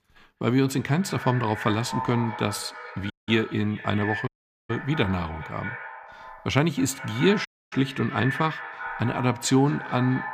weil wir uns in keinster Form darauf verlassen können, dass wir in einer Woche wieder Nahrung haben. Wahrscheinlich ist Gier schlicht und einfach eine Adaption an